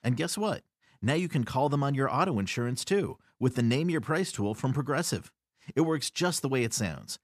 And guess what? Now you can call them on your auto insurance too with the Name Your Price tool from Progressive. It works just the way it sounds.